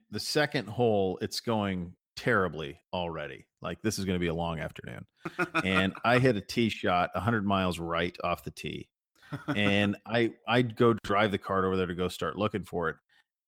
the second hole, it's going terribly already. Like this is going to be a long afternoon. and I hit a tee shot 100 miles right off the tee and i i'd go drive the cart over there to go start looking for it